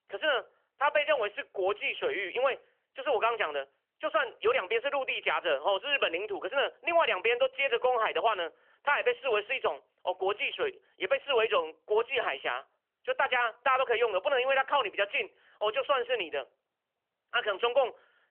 可是呢，它被认为是国际水域，因为就是我刚讲的。就算有两边是陆地夹着，吼、哦、是日本领土，可是呢，另外两边都接着公海的话呢，它也被视为是一种哦国际水，也被视为一种国际海峡，就大家大家都可以用的，不能因为它靠你比较近哦，就算是你的。啊，可能中共